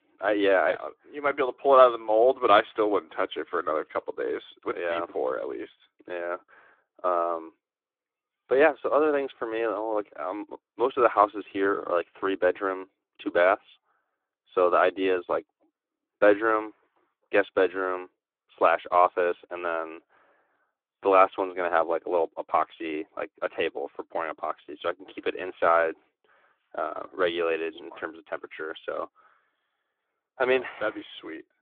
I, yeah, yeah I, you might be able to pull it out of the mold, but I still wouldn't touch it for another couple of days with yeah. deep pour, at least. Yeah. Um, but yeah, so other things for me, like um, most of the houses here are like three bedroom, two baths. So the idea is like bedroom, guest bedroom slash office. And then the last one's going to have like a little epoxy, like a table for pouring epoxy so I can keep it inside, uh, regulated in terms of temperature. So I mean, that'd be sweet.